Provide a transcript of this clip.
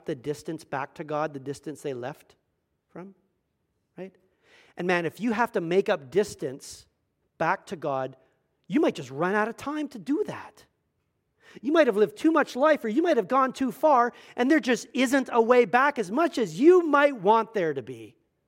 the distance back to God, the distance they left from, right? And man, if you have to make up distance back to God, you might just run out of time to do that. You might have lived too much life or you might have gone too far, and there just isn't a way back as much as you might want there to be.